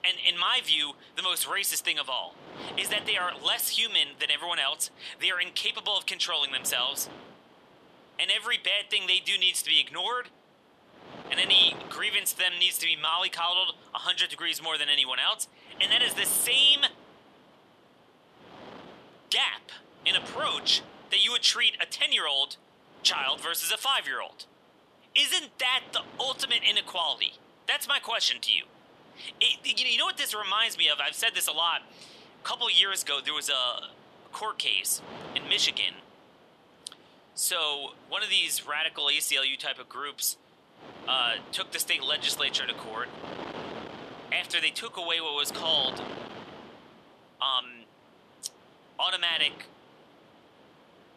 And in my view, the most racist thing of all is that they are less human than everyone else. They are incapable of controlling themselves. And every bad thing they do needs to be ignored. And any grievance to them needs to be mollycoddled 100 degrees more than anyone else. And that is the same gap in approach that you would treat a 10 year old child versus a five-year-old isn't that the ultimate inequality that's my question to you it, you, know, you know what this reminds me of i've said this a lot a couple of years ago there was a, a court case in michigan so one of these radical aclu type of groups uh, took the state legislature to court after they took away what was called um, automatic